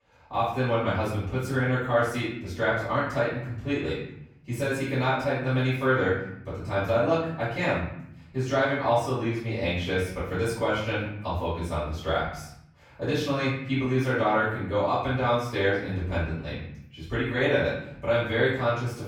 Often, when my husband puts her in her car seat, the straps aren't tightened completely. He says he cannot tighten them any further, but the times I look, I can. His driving also leaves me anxious, but for this question, I'll focus on the straps. Additionally, he believes our daughter can go up and down stairs independently. She's pretty great at it, but I'm very conscious to